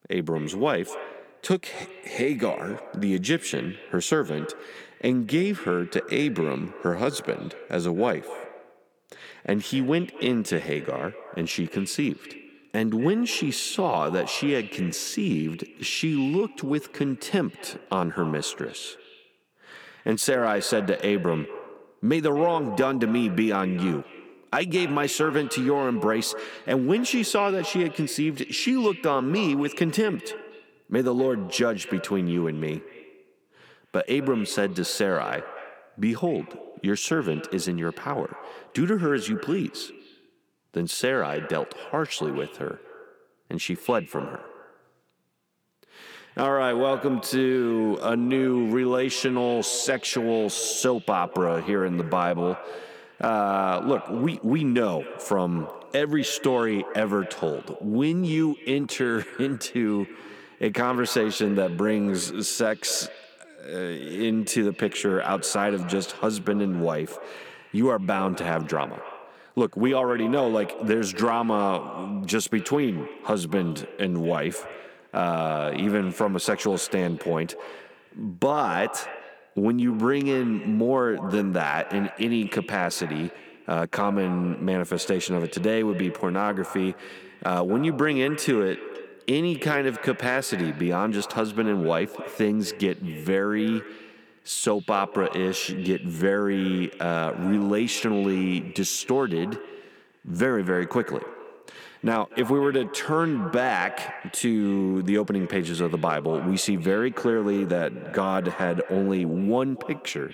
Abram's wife, took Hagar the Egyptian, her servant, and gave her to Abram her husband, as a wife. And he went in to Hagar, and she conceived. And when she saw that she had conceived, she looked with contempt on her mistress. And Sarai said to Abram, May the wrong done to me be on you. I gave my servant to your embrace, and when she saw that she had conceived, she looked on me with contempt. May the Lord judge between you and me. But Abram said to Sarai Behold, your servant is in your power. Do to her as you please. Then Sarai dealt harshly with her, and she fled from her all right welcome to a new relational sexual soap opera here in the bible uh, look we, we know from every story ever told when you enter into a conversation that brings sex into the picture outside of just husband and wife you are bound to have drama look we already know like there's drama just between husband and wife uh, even from a sexual standpoint. But when you bring in more than that in any capacity, a uh, common manifestation of it today would be pornography. Uh, when you bring into it any kind of capacity beyond just husband and wife, things get very soap opera ish, get very uh, relationally distorted very, very quickly. Now, if we were to turn back to the opening pages of the Bible, we see very clearly that God had only one picture